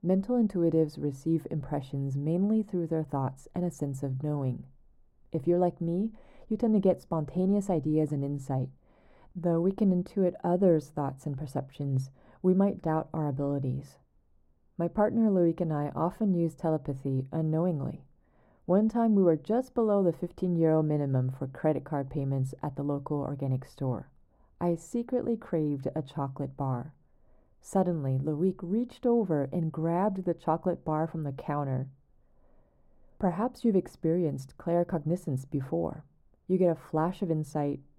Mental intuitives receive impressions mainly through their thoughts and a sense of knowing. If you're like me, you tend to get spontaneous ideas and insight. Though we can intuit others' thoughts and perceptions, we might doubt our abilities. My partner, Loic, and I often use telepathy unknowingly. One time we were just below the 15 euro minimum for credit card payments at the local organic store. I secretly craved a chocolate bar. Suddenly, Loic reached over and grabbed the chocolate bar from the counter. Perhaps you've experienced claircognizance before. You get a flash of insight,